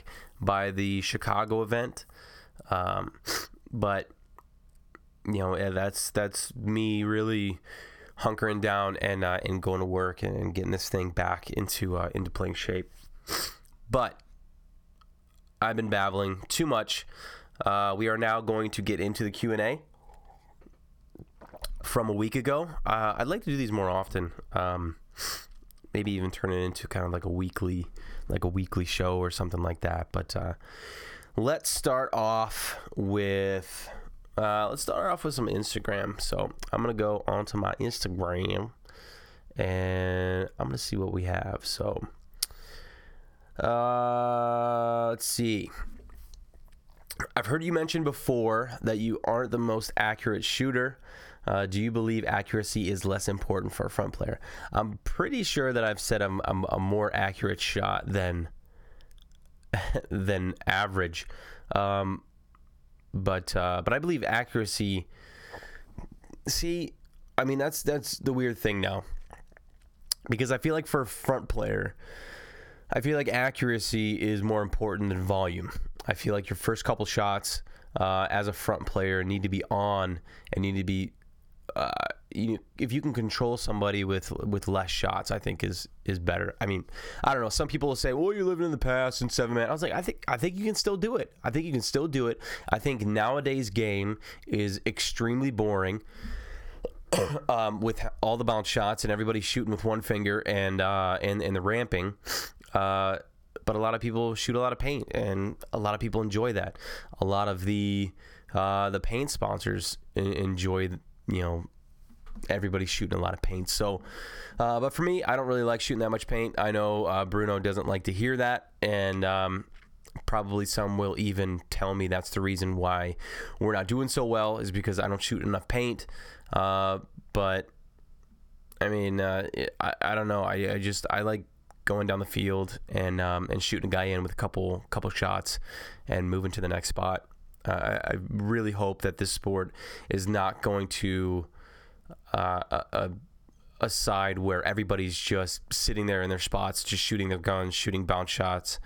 by the Chicago event, um, but you know that's that's me really hunkering down and uh, and going to work and getting this thing back into uh, into playing shape, but I've been babbling too much. Uh, We are now going to get into the Q and A. From a week ago, uh, I'd like to do these more often. Um, maybe even turn it into kind of like a weekly, like a weekly show or something like that. But uh, let's start off with uh, let's start off with some Instagram. So I'm gonna go onto my Instagram and I'm gonna see what we have. So uh, let's see. I've heard you mention before that you aren't the most accurate shooter. Uh, do you believe accuracy is less important for a front player? I'm pretty sure that I've said I'm, I'm a more accurate shot than than average, um, but uh, but I believe accuracy. See, I mean that's that's the weird thing now, because I feel like for a front player, I feel like accuracy is more important than volume. I feel like your first couple shots uh, as a front player need to be on and need to be. Uh, you, if you can control somebody with, with less shots, I think is is better. I mean, I don't know. Some people will say, "Well, you're living in the past in seven man." I was like, "I think I think you can still do it. I think you can still do it. I think nowadays game is extremely boring um, with all the bounce shots and everybody shooting with one finger and uh, and and the ramping. Uh, but a lot of people shoot a lot of paint, and a lot of people enjoy that. A lot of the uh, the paint sponsors enjoy. The, you know, everybody's shooting a lot of paint. So, uh, but for me, I don't really like shooting that much paint. I know uh, Bruno doesn't like to hear that, and um, probably some will even tell me that's the reason why we're not doing so well is because I don't shoot enough paint. Uh, but I mean, uh, I, I don't know. I, I just I like going down the field and um, and shooting a guy in with a couple couple shots, and moving to the next spot. Uh, I really hope that this sport is not going to uh, a, a side where everybody's just sitting there in their spots, just shooting their guns, shooting bounce shots,